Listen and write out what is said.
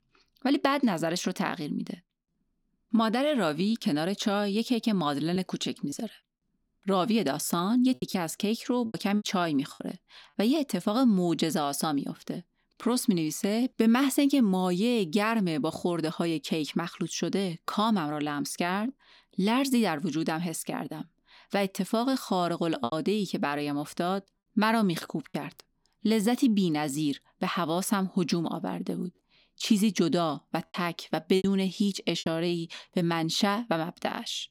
ولی بعد نظرش رو تغییر میده مادر راوی کنار چای یک کیک مادلن کوچک میذاره. راوی داستان یه تیکه از کیک رو با کمی چای میخوره و یه اتفاق معجز آسا میافته. پروس می نویسه به محض اینکه مایه گرمه با خورده های کیک مخلوط شده کامم را لمس کرد لرزی در وجودم حس کردم و اتفاق خارق العاده ای که برایم افتاد مرا میخکوب کرد لذتی بینظیر به حواسم هجوم آورده بود چیزی جدا و تک و بدون هیچ اشارهی به منشه و مبدعش